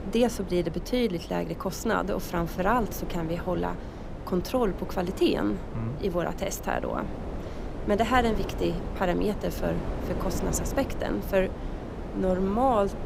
det så blir det betydligt lägre kostnad och framförallt så kan vi hålla kontroll på kvaliteten mm. i våra test här då. Men det här är en viktig parameter för, för kostnadsaspekten. För